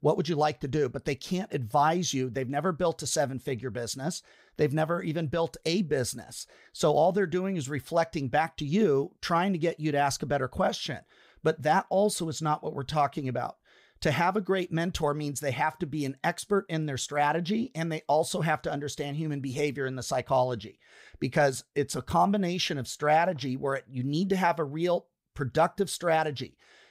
what would you like to do? But they can't advise you. They've never built a seven figure business, they've never even built a business. So all they're doing is reflecting back to you, trying to get you to ask a better question. But that also is not what we're talking about to have a great mentor means they have to be an expert in their strategy and they also have to understand human behavior and the psychology because it's a combination of strategy where you need to have a real productive strategy